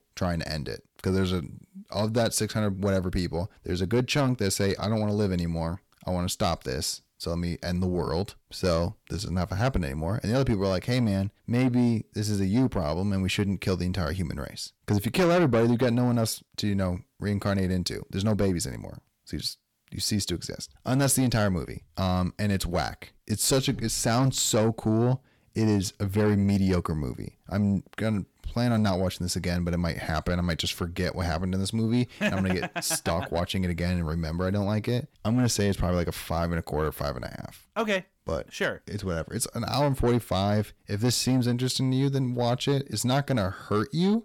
trying to end it. Because there's a of that six hundred whatever people, there's a good chunk that say, I don't want to live anymore. I want to stop this. So let me end the world. So this doesn't have to happen anymore. And the other people are like, hey man, maybe this is a you problem and we shouldn't kill the entire human race. Because if you kill everybody, you have got no one else to, you know, reincarnate into. There's no babies anymore. So you just you cease to exist. And that's the entire movie. Um and it's whack. It's such a it sounds so cool. It is a very mediocre movie. I'm going to plan on not watching this again, but it might happen. I might just forget what happened in this movie. And I'm going to get stuck watching it again and remember I don't like it. I'm going to say it's probably like a five and a quarter, five and a half. Okay. But sure. It's whatever. It's an hour and 45. If this seems interesting to you, then watch it. It's not going to hurt you,